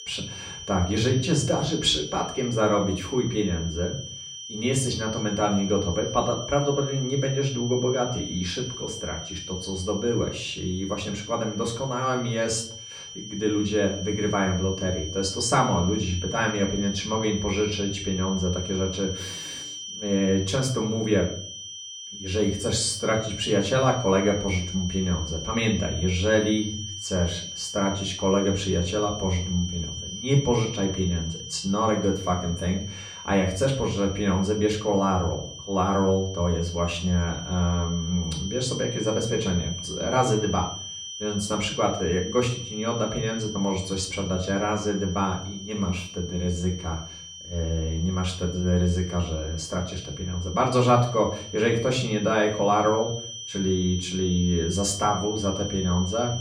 tak. Jeżeli cię zdarzy przypadkiem zarobić chuj pieniędzy i nie jesteś na to mentalnie gotowy, prawdopodobnie nie będziesz długo bogaty i szybko stracisz to, co zdobyłeś. I właśnie przykładem doskonałym jest, gdy ludzie wygrywają w loterii. To jest to samo. Ludzie się pytają o pieniądze, czy mogę im pożyczyć pieniądze, takie rzeczy. Często mówię. Jeżeli chcesz stracić przyjaciela, kolegę, pożycz mu pieniądze. Pamiętaj, jeżeli chcesz stracić kolegę, przyjaciela, pożycz mu pieniądze. Nie pożyczaj pieniędzy. It's not a good fucking thing. A jak chcesz pożyczać pieniądze, bierz collateral. Collateral to jest właśnie, um, bierz sobie jakieś zabezpieczenie, razy dwa. Więc na przykład, jak gości ci nie odda pieniędzy, to możesz coś sprzedać razy dwa i nie masz wtedy ryzyka. Nie masz wtedy ryzyka, że stracisz te pieniądze. Bardzo rzadko, jeżeli ktoś nie daje collateral, Czyli, czyli zastawu za te pieniądze,